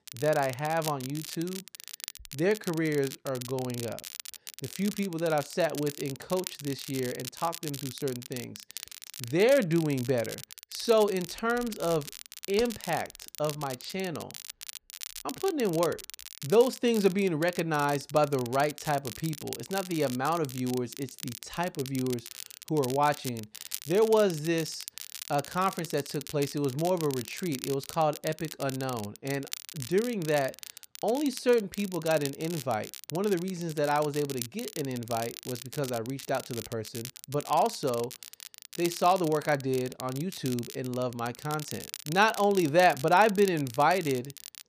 that I have on YouTube, their careers are going up. The few people that I've sat with and coached this year and talked them through certain things, they're doing better. So in terms of impact of my channel, I'm putting in work. Those things are being recognized by the right type of people. It's not the amount of viewers, it's the type of viewers who are watching. There was this uh, conference that took place. It was more of a retreat. It was called Epic Unknown. And during that, only certain people got an invite. One of the reasons that I was able to get an invite was because I reached out to the person, but also they saw the work I did on YouTube and loved my content. Not only that, but I've been invited